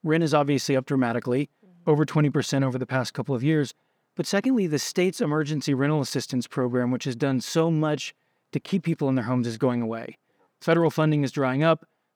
rent is obviously up dramatically, over 20 percent over the past couple of years. But secondly, the state's emergency rental assistance program, which has done so much to keep people in their homes, is going away. Federal funding is drying up,